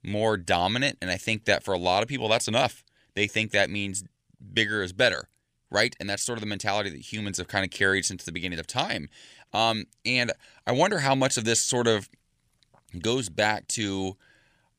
more dominant, and I think that for a lot of people that's enough. They think that means bigger is better. Right, and that's sort of the mentality that humans have kind of carried since the beginning of time, um, and I wonder how much of this sort of goes back to